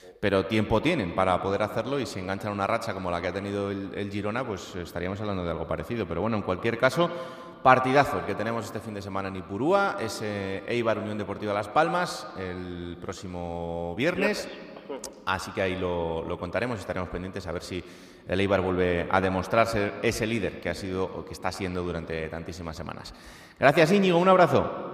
pero tiempo tienen para poder hacerlo y si enganchan una racha como la que ha tenido el, el Girona pues estaríamos hablando de algo parecido pero bueno en cualquier caso Partidazo el que tenemos este fin de semana en Ipurúa, es EIBAR Unión Deportiva de Las Palmas el próximo viernes. Uh-huh. Así que ahí lo, lo contaremos y estaremos pendientes a ver si el EIBAR vuelve a demostrarse ese líder que ha sido o que está siendo durante tantísimas semanas. Gracias Íñigo, un abrazo. Un abrazo grande